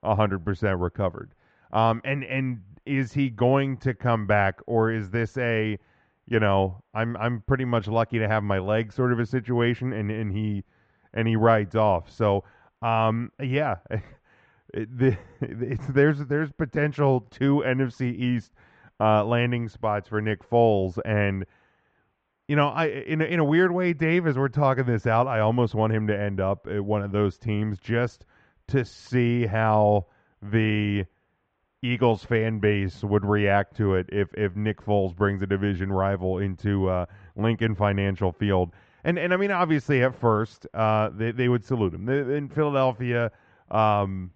100% recovered um and and is he going to come back or is this a you know i'm i'm pretty much lucky to have my leg sort of a situation and and he and he rides off so um yeah it, the, it's there's there's potential two nfc east uh landing spots for nick foles and you know, I, in, a, in a weird way, Dave. As we're talking this out, I almost want him to end up at one of those teams just to see how the Eagles fan base would react to it if if Nick Foles brings a division rival into uh, Lincoln Financial Field. And and I mean, obviously, at first, uh, they, they would salute him. In Philadelphia, um,